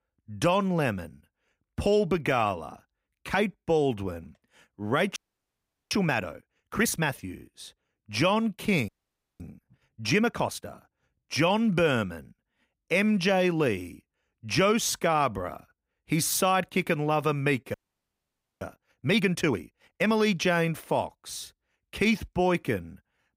Don Lemon, Paul Begala, Kate Baldwin. Rachel Maddow, Chris Matthews, John King, Jim Acosta, John Berman, MJ Lee, Joe Scarborough, his sidekick and lover Mika, Megan Toohey, Emily Jane Fox, Keith Boykin,